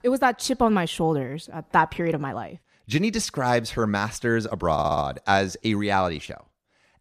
it was that chip on my shoulders at that period of my life Ginny describes her master's abroad as a reality show.